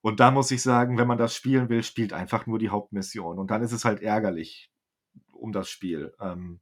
und da muss ich sagen wenn man das spielen will spielt einfach nur die hauptmission und dann ist es halt ärgerlich um das spiel ähm